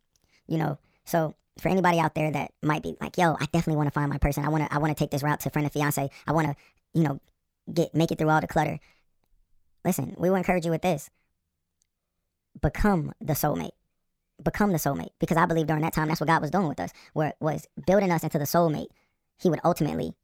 You know, so for anybody out there that might be like, yo, I definitely want to find my person. I want to, I want to take this route to friend and fiance. I want to, you know, get make it through all the clutter. Listen, we will encourage you with this. Become the soulmate. Become the soulmate because I believe during that time that's what God was doing with us, where it was building us into the soulmate He would ultimately